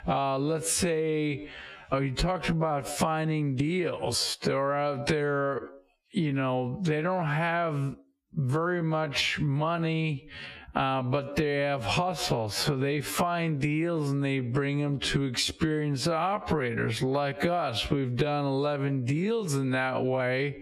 let's say oh, you talked about finding deals they're out there you know they don't have very much money, uh, but they have hustle. So they find deals and they bring them to experienced operators like us. We've done 11 deals in that way